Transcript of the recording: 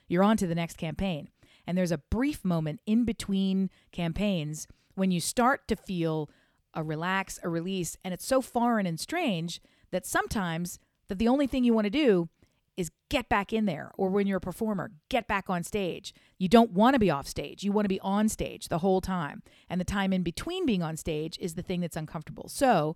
you're on to the next campaign and there's a brief moment in between campaigns when you start to feel a relax a release and it's so foreign and strange that sometimes that the only thing you want to do is get back in there or when you're a performer get back on stage. You don't want to be off stage. You want to be on stage the whole time. And the time in between being on stage is the thing that's uncomfortable. So,